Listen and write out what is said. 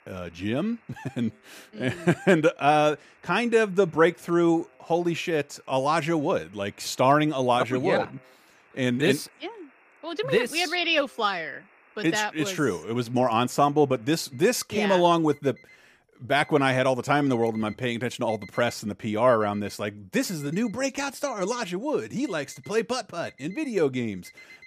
uh, jim and, mm. and uh, kind of the breakthrough holy shit elijah wood like starring elijah oh, yeah. wood and it's, this yeah. Well, didn't we, this, have, we had Radio Flyer, but it's, that was... It's true. It was more ensemble, but this this came yeah. along with the... Back when I had all the time in the world and I'm paying attention to all the press and the PR around this, like, this is the new breakout star, Elijah Wood. He likes to play putt-putt in video games.